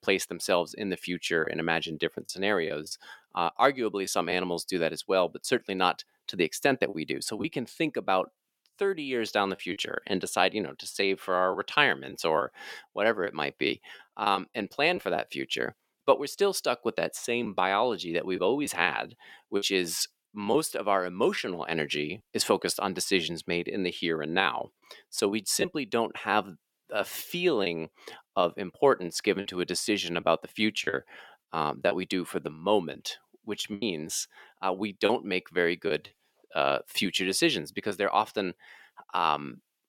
place themselves in the future and imagine different scenarios. Uh, arguably, some animals do that as well, but certainly not to the extent that we do. So, we can think about 30 years down the future and decide you know to save for our retirements or whatever it might be um, and plan for that future but we're still stuck with that same biology that we've always had which is most of our emotional energy is focused on decisions made in the here and now so we simply don't have a feeling of importance given to a decision about the future um, that we do for the moment which means uh, we don't make very good uh, future decisions because they're often um,